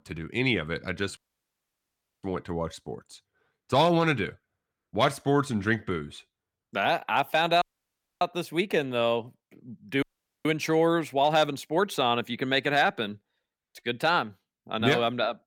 to do any of it. I just want to watch sports. It's all I want to do watch sports and drink booze. That I found out this weekend though, doing chores while having sports on if you can make it happen. It's a good time. I know yep. I'm not